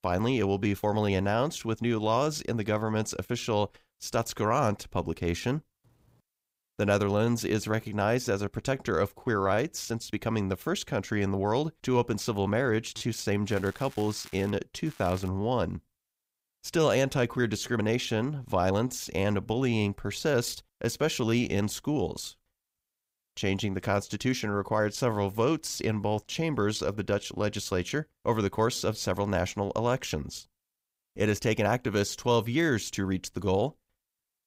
Finally, it will be formally announced with new laws in the government's official publication. The Netherlands is recognized as a protector of queer rights since becoming the first country in the world to open civil marriage to same-gender couples in 2001. Still anti-queer discrimination, violence, and bullying persist, especially in schools. Changing the Constitution required several votes in both chambers of the Dutch legislature over the course of several national elections. It has taken activists 12 years to reach the goal.